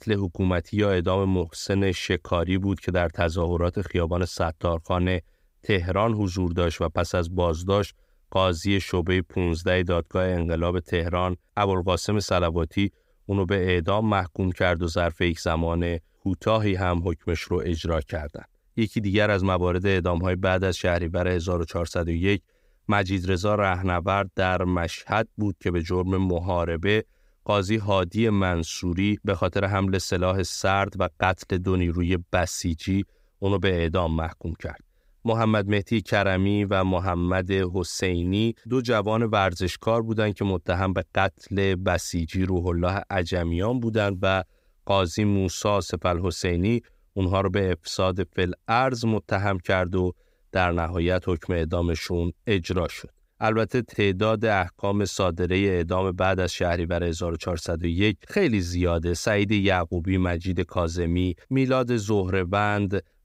حکومتی یا اعدام محسن شکاری بود که در تظاهرات خیابان ستارخان تهران حضور داشت و پس از بازداشت قاضی شعبه 15 دادگاه انقلاب تهران ابوالقاسم سلواتی اونو به اعدام محکوم کرد و ظرف یک زمان هوتاهی هم حکمش رو اجرا کردند یکی دیگر از موارد اعدام های بعد از شهریور 1401 مجید رضا رهنورد در مشهد بود که به جرم محاربه قاضی هادی منصوری به خاطر حمل سلاح سرد و قتل دو نیروی بسیجی اونو به اعدام محکوم کرد. محمد مهدی کرمی و محمد حسینی دو جوان ورزشکار بودند که متهم به قتل بسیجی روح الله عجمیان بودند و قاضی موسی سفل حسینی اونها رو به افساد فلعرض متهم کرد و در نهایت حکم اعدامشون اجرا شد. البته تعداد احکام صادره اعدام بعد از شهری برای 1401 خیلی زیاده. سعید یعقوبی، مجید کازمی، میلاد زهربند